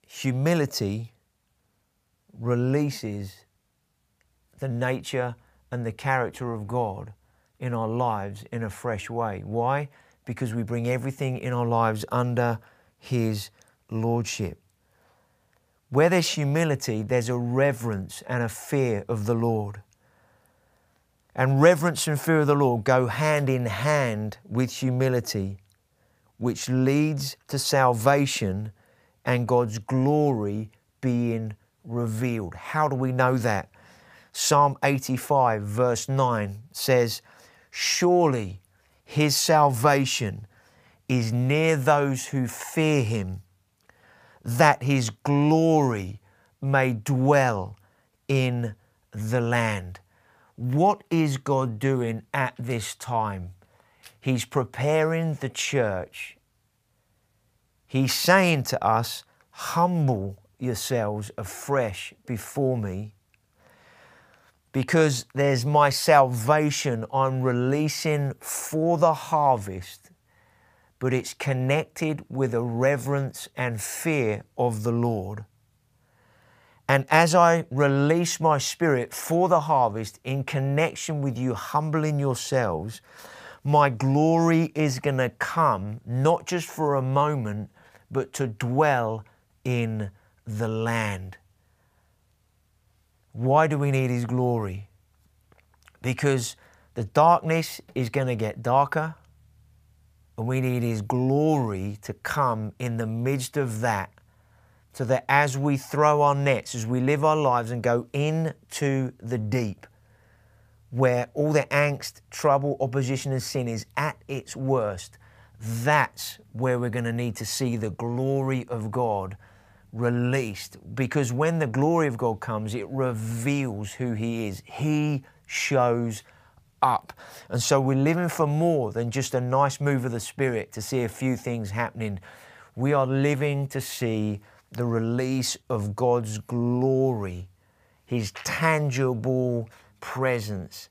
Humility releases the nature and the character of God. In our lives in a fresh way. Why? Because we bring everything in our lives under His Lordship. Where there's humility, there's a reverence and a fear of the Lord. And reverence and fear of the Lord go hand in hand with humility, which leads to salvation and God's glory being revealed. How do we know that? Psalm 85, verse 9 says, Surely his salvation is near those who fear him, that his glory may dwell in the land. What is God doing at this time? He's preparing the church. He's saying to us, Humble yourselves afresh before me. Because there's my salvation I'm releasing for the harvest, but it's connected with a reverence and fear of the Lord. And as I release my spirit for the harvest in connection with you humbling yourselves, my glory is going to come not just for a moment, but to dwell in the land. Why do we need His glory? Because the darkness is going to get darker, and we need His glory to come in the midst of that. So that as we throw our nets, as we live our lives and go into the deep, where all the angst, trouble, opposition, and sin is at its worst, that's where we're going to need to see the glory of God. Released because when the glory of God comes, it reveals who He is. He shows up. And so we're living for more than just a nice move of the Spirit to see a few things happening. We are living to see the release of God's glory, His tangible presence,